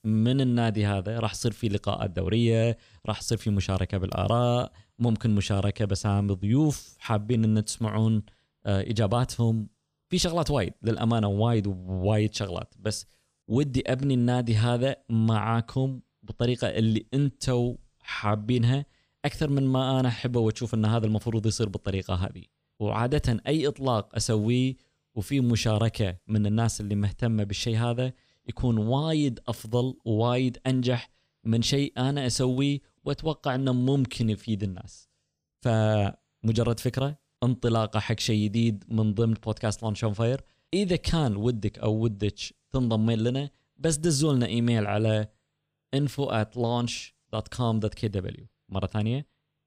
من النادي هذا راح يصير في لقاءات دوريه راح يصير في مشاركه بالاراء ممكن مشاركه بسام ضيوف حابين ان تسمعون اجاباتهم في شغلات وايد للامانه وايد وايد شغلات بس ودي ابني النادي هذا معاكم بطريقة اللي انتو حابينها اكثر من ما انا احبه واشوف ان هذا المفروض يصير بالطريقه هذه وعاده اي اطلاق اسويه وفي مشاركة من الناس اللي مهتمة بالشيء هذا يكون وايد أفضل ووايد أنجح من شيء أنا أسويه وأتوقع أنه ممكن يفيد الناس فمجرد فكرة انطلاقة حق شيء جديد من ضمن بودكاست لون فاير إذا كان ودك أو ودك تنضمين لنا بس دزولنا إيميل على info at launch.com.kw مرة ثانية